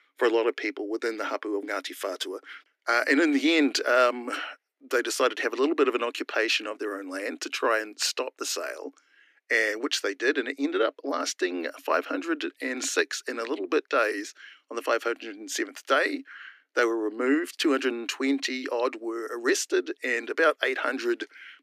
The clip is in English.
for a lot of people within the hapu of Ngati Fatua uh, and in the end um, they decided to have a little bit of an occupation of their own land to try and stop the sale and which they did and it ended up lasting 506 in a little bit days on the 507th day they were removed 220 odd were arrested and about 800